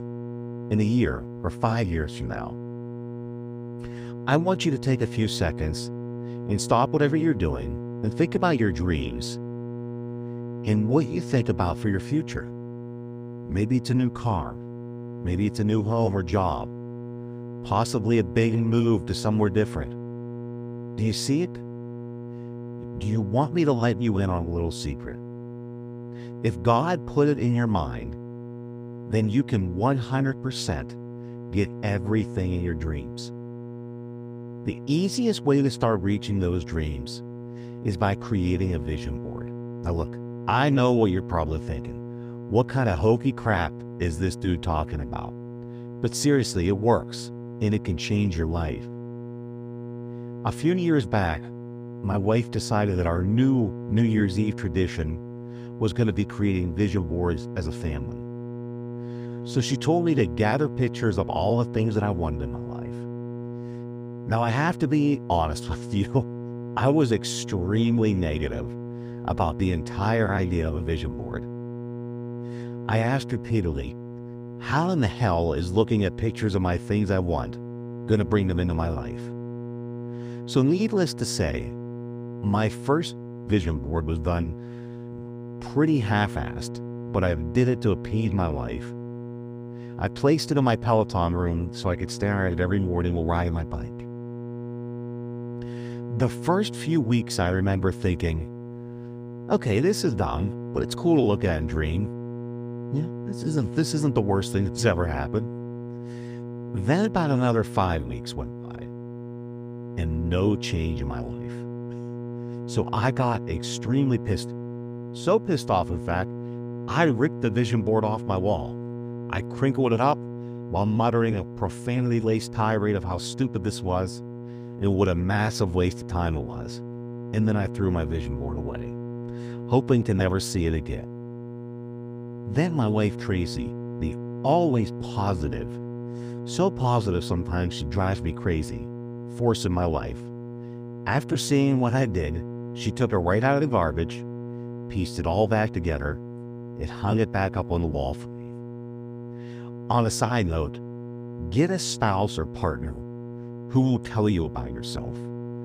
in a year or 5 years from now i want you to take a few seconds and stop whatever you're doing and think about your dreams and what you think about for your future Maybe it's a new car. Maybe it's a new home or job. Possibly a big move to somewhere different. Do you see it? Do you want me to let you in on a little secret? If God put it in your mind, then you can 100% get everything in your dreams. The easiest way to start reaching those dreams is by creating a vision board. Now, look, I know what you're probably thinking. What kind of hokey crap is this dude talking about? But seriously, it works and it can change your life. A few years back, my wife decided that our new New Year's Eve tradition was going to be creating vision boards as a family. So she told me to gather pictures of all the things that I wanted in my life. Now, I have to be honest with you, I was extremely negative about the entire idea of a vision board. I asked repeatedly, how in the hell is looking at pictures of my things I want going to bring them into my life? So, needless to say, my first vision board was done pretty half-assed, but I did it to appease my life. I placed it in my Peloton room so I could stare at it every morning while riding my bike. The first few weeks, I remember thinking, okay, this is dumb, but it's cool to look at and dream. Yeah, this isn't this isn't the worst thing that's ever happened. Then about another five weeks went by, and no change in my life. So I got extremely pissed. So pissed off, in fact, I ripped the vision board off my wall. I crinkled it up while muttering a profanity laced tirade of how stupid this was and what a massive waste of time it was. And then I threw my vision board away, hoping to never see it again. Then my wife Tracy, the always positive, so positive sometimes she drives me crazy, forcing my life. After seeing what I did, she took it right out of the garbage, pieced it all back together, and hung it back up on the wall for me. On a side note, get a spouse or partner who will tell you about yourself